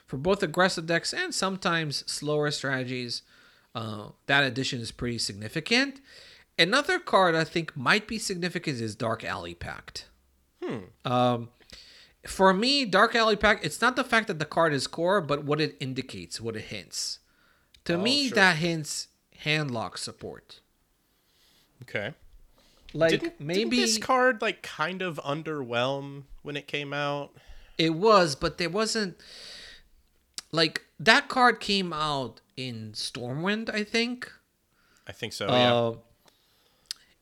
for both aggressive decks and sometimes slower strategies. Uh, that addition is pretty significant. Another card I think might be significant is Dark Alley Pact. Hmm. Um, for me Dark Alley Pack it's not the fact that the card is core but what it indicates what it hints. To oh, me sure. that hints handlock support. Okay. Like Did it, maybe didn't this card like kind of underwhelm when it came out. It was, but there wasn't like that card came out in Stormwind I think. I think so uh, yeah.